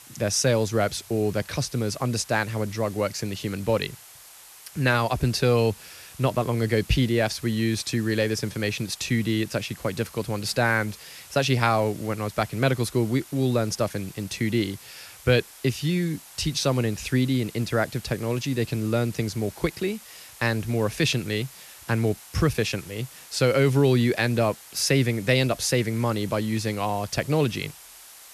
their sales reps or their customers understand how a drug works in the human body now up until not that long ago pdfs were used to relay this information it's 2d it's actually quite difficult to understand it's actually how when i was back in medical school we all learned stuff in, in 2d but if you teach someone in 3d and interactive technology they can learn things more quickly and more efficiently and more proficiently so overall you end up saving they end up saving money by using our technology